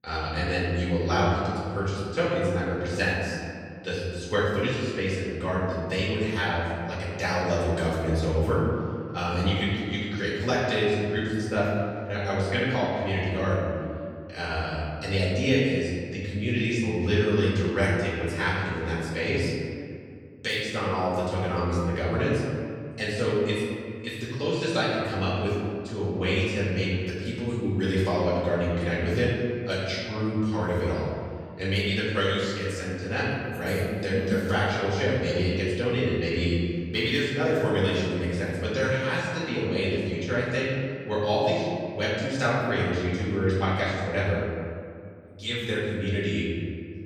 and then you allow people to purchase the tokens, and that represents the, the square footage of space in the garden that they would have, like a DAO level governance over. Uh, and you could you could create collectives and groups and stuff. And I, I was going to call it community garden. Uh, and the idea is the community is literally directing what's happening in that space based on all of the tokenomics and the governance. And so it's it's the closest I could come up with to a way to make the people who really follow epic gardening and connect with it a true part of it all and maybe the produce gets sent to them right mm. their, their fractional share maybe it gets donated maybe maybe there's another formulation that makes sense but there has to be a way in the future i think where all these web 2 style creators youtubers podcasters whatever give their community